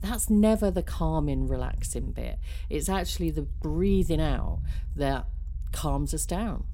That's never the calming, relaxing bit. It's actually the breathing out that calms us down.